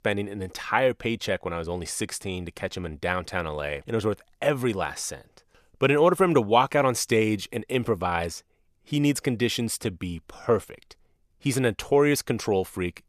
an entire paycheck when I was only 16 to catch him in downtown LA, and it was worth every last cent. But in order for him to walk out on stage and improvise, he needs conditions to be perfect. He's a notorious control freak